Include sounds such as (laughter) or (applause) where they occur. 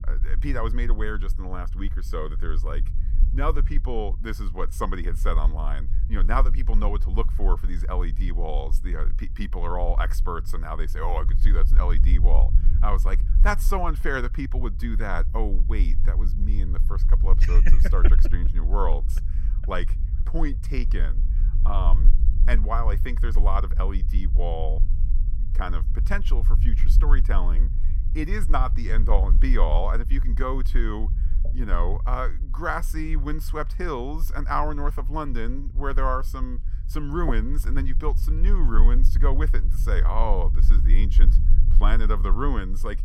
Pete. I was made aware just in the last week or so that there's like now that people. This is what somebody had said online. You know, now that people know what to look for for these LED walls, the uh, p- people are all experts, and now they say, "Oh, I could see that's an LED wall." I was like, "That's so unfair." that people would do that. Oh, wait, that was me in the first couple episodes of Star (laughs) Trek: Strange New Worlds. Like point taken. Um, and while I think there's a lot of LED wall kind of potential for future storytelling it is not the end all and be all and if you can go to you know uh grassy windswept hills an hour north of london where there are some some ruins and then you've built some new ruins to go with it and to say oh this is the ancient planet of the ruins like